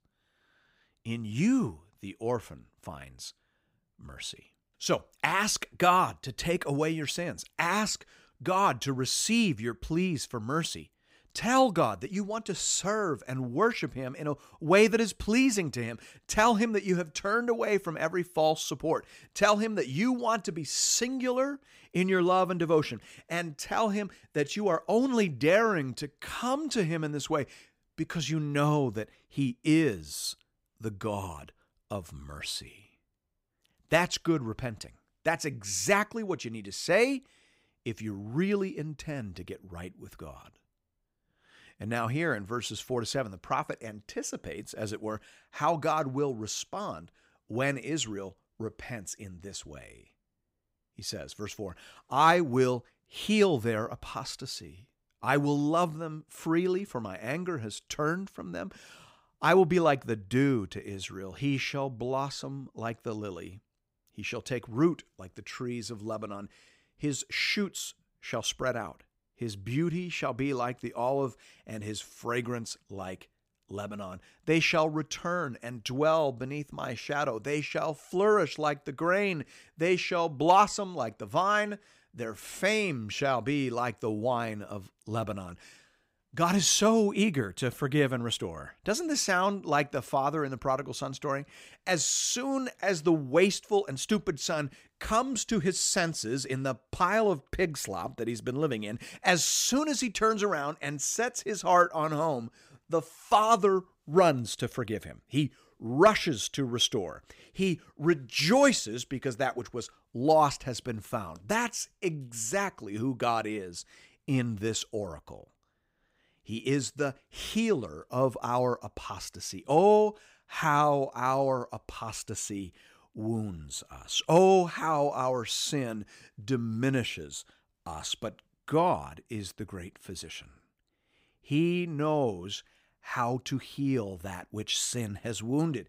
In you, the orphan finds mercy. So, ask God to take away your sins. Ask God to receive your pleas for mercy. Tell God that you want to serve and worship Him in a way that is pleasing to Him. Tell Him that you have turned away from every false support. Tell Him that you want to be singular in your love and devotion. And tell Him that you are only daring to come to Him in this way because you know that He is the God of mercy. That's good repenting. That's exactly what you need to say if you really intend to get right with God. And now, here in verses four to seven, the prophet anticipates, as it were, how God will respond when Israel repents in this way. He says, verse four I will heal their apostasy. I will love them freely, for my anger has turned from them. I will be like the dew to Israel, he shall blossom like the lily. He shall take root like the trees of Lebanon. His shoots shall spread out. His beauty shall be like the olive, and his fragrance like Lebanon. They shall return and dwell beneath my shadow. They shall flourish like the grain. They shall blossom like the vine. Their fame shall be like the wine of Lebanon. God is so eager to forgive and restore. Doesn't this sound like the father in the prodigal son story? As soon as the wasteful and stupid son comes to his senses in the pile of pig slop that he's been living in, as soon as he turns around and sets his heart on home, the father runs to forgive him. He rushes to restore. He rejoices because that which was lost has been found. That's exactly who God is in this oracle. He is the healer of our apostasy. Oh, how our apostasy wounds us. Oh, how our sin diminishes us. But God is the great physician. He knows how to heal that which sin has wounded.